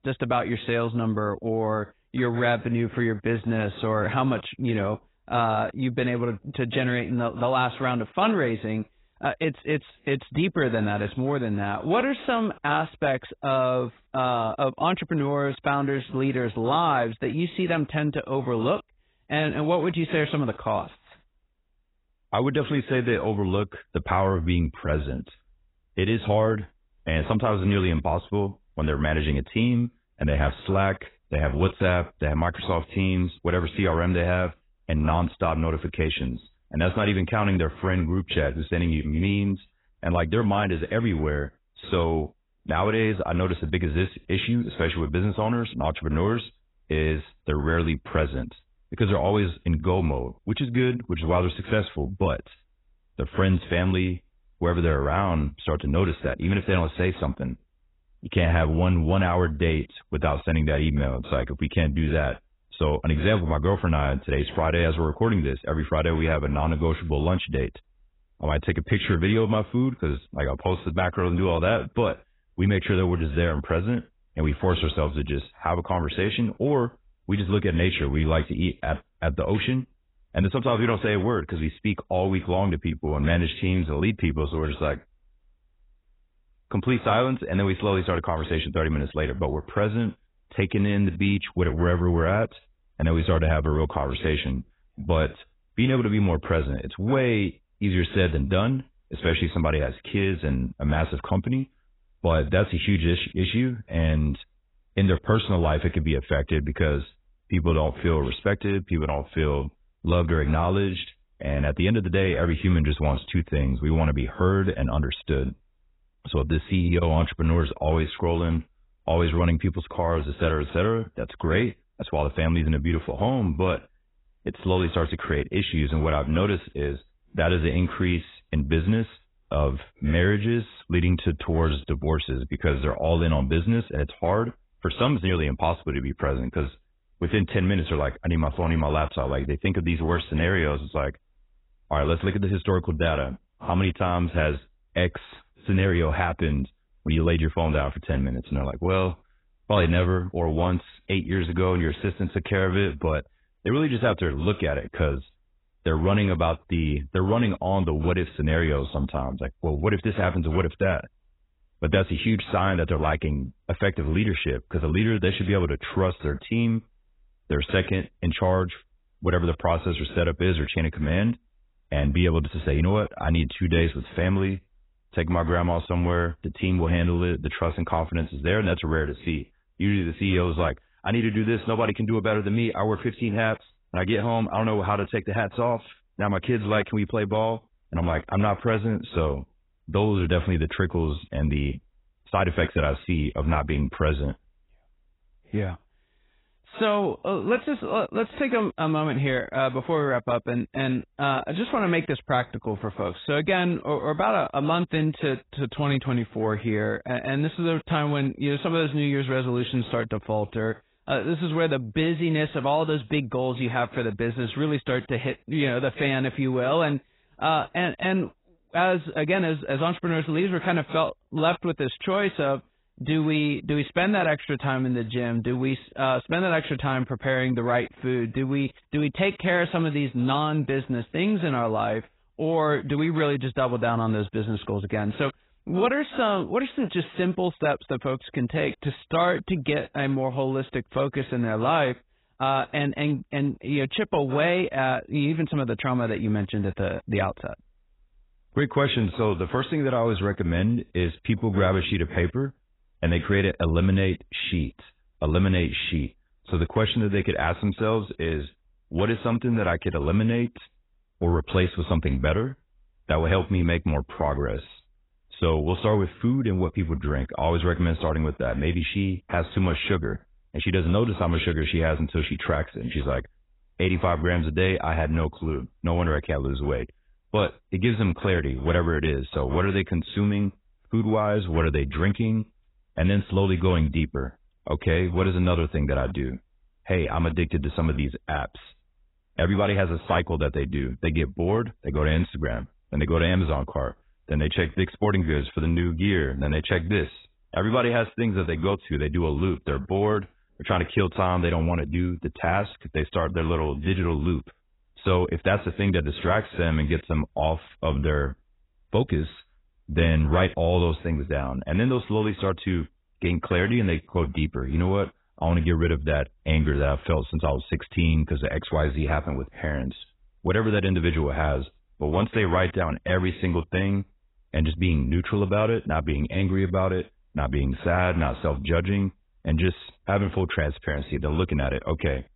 just about your sales number or your revenue for your business, or how much you know uh, you've been able to, to generate in the, the last round of fundraising—it's—it's—it's uh, it's, it's deeper than that. It's more than that. What are some aspects of uh, of entrepreneurs, founders, leaders' lives that you see them tend to overlook, and, and what would you say are some of the costs? I would definitely say they overlook the power of being present. It is hard, and sometimes nearly impossible when they're managing a team and they have Slack they have whatsapp they have microsoft teams whatever crm they have and non-stop notifications and that's not even counting their friend group chat who's sending you memes and like their mind is everywhere so nowadays i notice the biggest issue especially with business owners and entrepreneurs is they're rarely present because they're always in go mode which is good which is why they're successful but their friends family wherever they're around start to notice that even if they don't say something can't have one one hour date without sending that email. It's like if we can't do that. So an example: my girlfriend and I. Today is Friday, as we're recording this. Every Friday we have a non-negotiable lunch date. I might take a picture, a video of my food because, like, I will post the macros and do all that. But we make sure that we're just there and present, and we force ourselves to just have a conversation, or we just look at nature. We like to eat at at the ocean, and then sometimes we don't say a word because we speak all week long to people and manage teams and lead people. So we're just like. Complete silence, and then we slowly start a conversation 30 minutes later. But we're present, taking in the beach, whatever, wherever we're at, and then we start to have a real conversation. But being able to be more present, it's way easier said than done, especially if somebody has kids and a massive company. But that's a huge is- issue. And in their personal life, it can be affected because people don't feel respected, people don't feel loved or acknowledged. And at the end of the day, every human just wants two things we want to be heard and understood. So if the CEO entrepreneur is always scrolling, always running people's cars, et cetera, et cetera, that's great. That's why the family's in a beautiful home, but it slowly starts to create issues. And what I've noticed is that is an increase in business of marriages leading to towards divorces because they're all in on business and it's hard for some, it's nearly impossible to be present because within 10 minutes, they're like, I need my phone, I need my laptop. Like they think of these worst scenarios. It's like, all right, let's look at the historical data. How many times has X scenario happens when you laid your phone down for 10 minutes and they're like, well, probably never or once eight years ago and your assistant took care of it. But they really just have to look at it because they're running about the they're running on the what if scenario sometimes like, well, what if this happens or what if that? But that's a huge sign that they're lacking effective leadership because a the leader, they should be able to trust their team, their second in charge, whatever the process or setup is or chain of command, and be able just to say, you know what, I need two days with family take my grandma somewhere the team will handle it the trust and confidence is there and that's rare to see usually the ceo is like i need to do this nobody can do it better than me i wear 15 hats and i get home i don't know how to take the hats off now my kids like can we play ball and i'm like i'm not present so those are definitely the trickles and the side effects that i see of not being present yeah, yeah. So uh, let's just uh, let's take a, a moment here uh, before we wrap up, and and uh, I just want to make this practical for folks. So again, or about a, a month into to 2024 here, and, and this is the time when you know some of those New Year's resolutions start to falter. Uh, this is where the busyness of all those big goals you have for the business really start to hit you know the fan, if you will, and uh, and and as again as as entrepreneurs and leaders, we kind of felt left with this choice of. Do we do we spend that extra time in the gym? Do we uh, spend that extra time preparing the right food? Do we do we take care of some of these non business things in our life, or do we really just double down on those business goals again? So, what are some what are some just simple steps that folks can take to start to get a more holistic focus in their life, uh, and and and you know chip away at even some of the trauma that you mentioned at the the outset? Great question. So the first thing that I always recommend is people grab a sheet of paper and they create an eliminate sheet eliminate sheet so the question that they could ask themselves is what is something that i could eliminate or replace with something better that will help me make more progress so we'll start with food and what people drink i always recommend starting with that maybe she has too much sugar and she doesn't notice how much sugar she has until she tracks it and she's like 85 grams a day i had no clue no wonder i can't lose weight but it gives them clarity whatever it is so what are they consuming food wise what are they drinking and then slowly going deeper. Okay, what is another thing that I do? Hey, I'm addicted to some of these apps. Everybody has a cycle that they do. They get bored, they go to Instagram, then they go to Amazon cart, then they check the exporting goods for the new gear, then they check this. Everybody has things that they go to. They do a loop. They're bored, they're trying to kill time, they don't want to do the task, they start their little digital loop. So if that's the thing that distracts them and gets them off of their focus, then write all those things down and then they'll slowly start to gain clarity and they go deeper you know what i want to get rid of that anger that i felt since i was 16 because the xyz happened with parents whatever that individual has but once they write down every single thing and just being neutral about it not being angry about it not being sad not self-judging and just having full transparency then looking at it okay